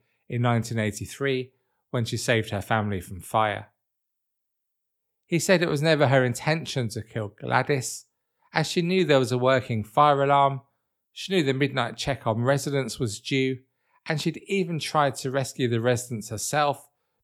in 1983 when she saved her family from fire. He said it was never her intention to kill Gladys, as she knew there was a working fire alarm, she knew the midnight check on residents was due, and she'd even tried to rescue the residents herself